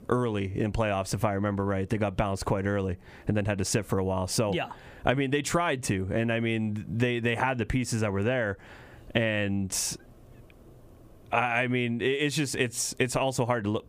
early in playoffs. If I remember right, they got bounced quite early and then had to sit for a while. So yeah. I mean they tried to, and I mean they, they had the pieces that were there, and I, I mean it's just it's it's also hard to look,